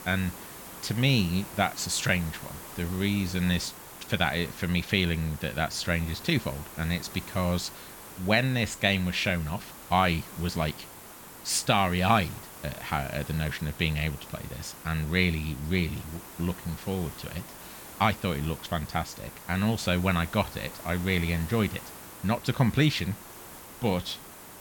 and to me that's a strange one the reason is for that for me feeling that that's strange is twofold and it's because when this game was shown off i was like Starry-eyed at, how, at the notion of being able to play this, and really, really looking forward to it. I thought it looked fantastic, and also when I got it, I really enjoyed it—not to completion, but